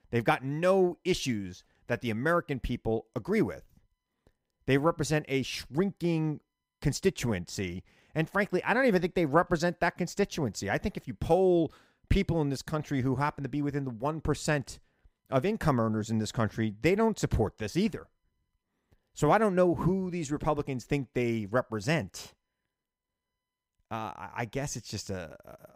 they've got no issues that the american people agree with they represent a shrinking constituency and frankly i don't even think they represent that constituency i think if you poll people in this country who happen to be within the 1% of income earners in this country they don't support this either so i don't know who these republicans think they represent. Uh, i guess it's just a,